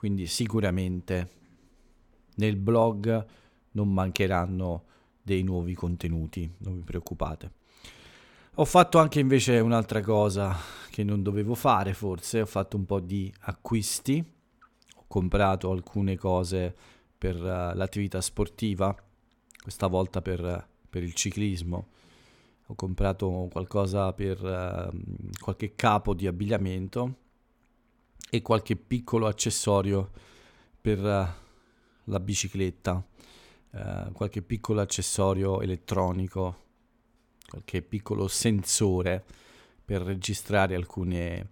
sicuramente nel blog non mancheranno dei nuovi contenuti, non vi preoccupate, ho fatto anche invece un'altra cosa che non dovevo fare, forse. Ho fatto un po' di acquisti. Ho comprato alcune cose per uh, l'attività sportiva, questa volta per, uh, per il ciclismo. Ho comprato qualcosa per uh, qualche capo di abbigliamento e qualche piccolo accessorio per uh, la bicicletta qualche piccolo accessorio elettronico, qualche piccolo sensore per registrare alcune,